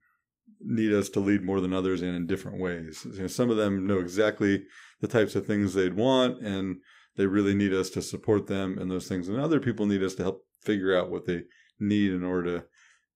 need us to lead more than others and in different ways. You know, some of them know exactly the types of things they'd want and they really need us to support them and those things. And other people need us to help figure out what they need in order to